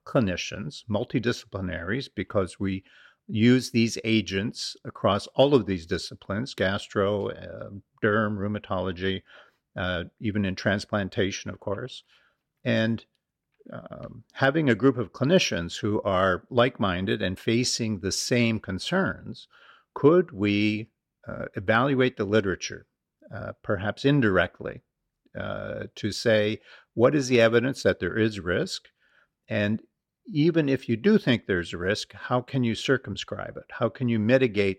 clinicians, multidisciplinaries, because we use these agents across all of these disciplines gastro, uh, derm, rheumatology, uh, even in transplantation, of course. And um, having a group of clinicians who are like minded and facing the same concerns, could we? Uh, evaluate the literature, uh, perhaps indirectly, uh, to say what is the evidence that there is risk? and even if you do think there's a risk, how can you circumscribe it? how can you